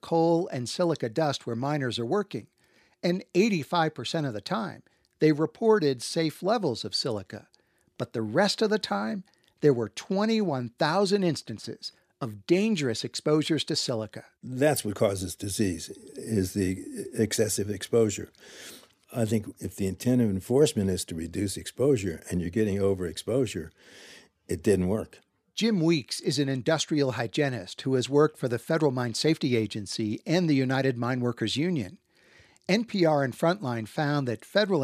coal and silica dust where miners are working, and 85% of the time, they reported safe levels of silica. But the rest of the time, there were 21,000 instances. Of dangerous exposures to silica. That's what causes disease, is the excessive exposure. I think if the intent of enforcement is to reduce exposure and you're getting overexposure, it didn't work. Jim Weeks is an industrial hygienist who has worked for the Federal Mine Safety Agency and the United Mine Workers Union. NPR and Frontline found that federal